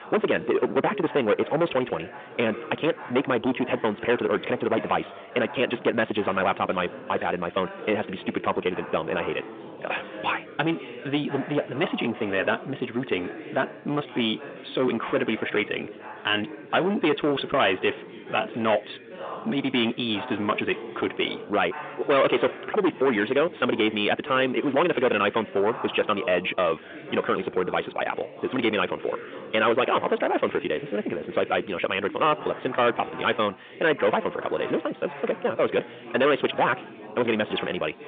once again we're back to this thing where it's almost 2020 and i can't make my bluetooth headphones pair to the or connect to the right device and i can't just get messages on my laptop and my ipad and my phone and it has to be stupid complicated and dumb and i hate it Ugh, why i mean the the, the, uh, the messaging thing there that message routing that must be so incredibly frustrating and i wouldn't be at all surprised if that's not maybe being eased as much as it could be right well okay so probably four years ago somebody gave me at the time it was long enough ago that an iphone 4 was just on the edge of you know currently supported devices by apple so somebody gave me an iphone 4 and i was like oh i'll test drive iphone for a few days and see what i think of this and so i, I you know shut my android phone off pulled out the sim card popped it in the iphone and I drove iPhone for a couple of days and it was nice it was it's okay yeah I thought it was good and then when I switched back I wasn't getting messages from anybody